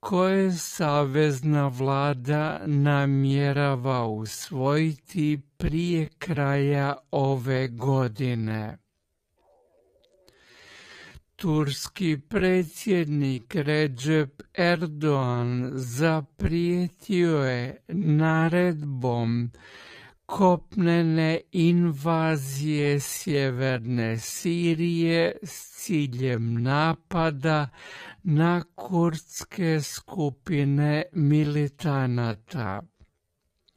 koje Savezna vlada namjerava usvojiti prije kraja ove godine. Turski predsjednik Recep Erdogan zaprijetio je naredbom kopnene invazije Sjeverne Sirije s ciljem napada na kurdske skupine militanata.